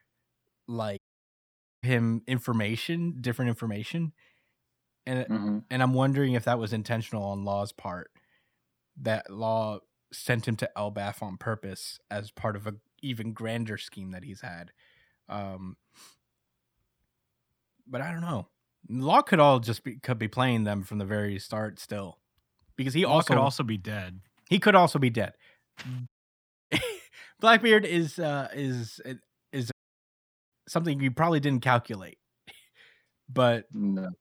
like him information different information and Mm-mm. and i'm wondering if that was intentional on law's part that law sent him to elbaf on purpose as part of a even grander scheme that he's had um, but i don't know law could all just be could be playing them from the very start still because he, he also could also be dead he could also be dead blackbeard blackbeard is uh is is, is something you probably didn't calculate, but